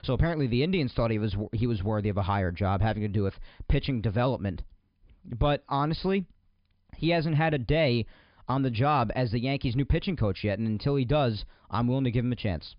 so apparently the indians thought he was he was worthy of a higher job having to do with pitching development but honestly he hasn't had a day on the job as the Yankees' new pitching coach yet, and until he does, I'm willing to give him a chance.